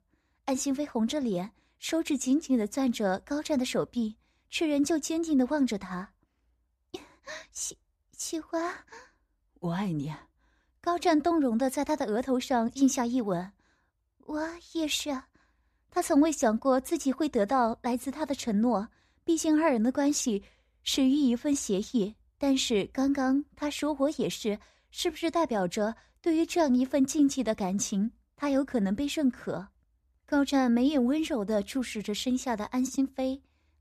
。安心飞红着脸，手指紧紧的攥着高湛的手臂，却仍旧坚定的望着他，喜喜欢。我爱你。高湛动容的在他的额头上印下一吻、嗯，我也是。他从未想过自己会得到来自他的承诺，毕竟二人的关系始于一份协议。但是刚刚他说我也是，是不是代表着对于这样一份禁忌的感情，他有可能被认可？高湛眉眼温柔地注视着身下的安心妃